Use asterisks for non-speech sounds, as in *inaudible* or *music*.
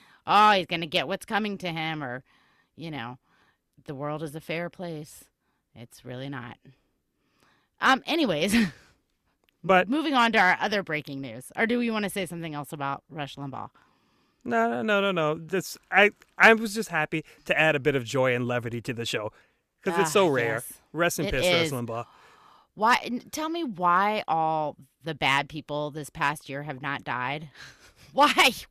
Oh, he's going to get what's coming to him or, you know, the world is a fair place. It's really not. Um, anyways, *laughs* but moving on to our other breaking news, or do we want to say something else about Rush Limbaugh? No, no, no, no, no. This I, I was just happy to add a bit of joy and levity to the show because ah, it's so rare. Yes. Rest in peace, Rush Limbaugh. Why? Tell me why all the bad people this past year have not died? *laughs* why?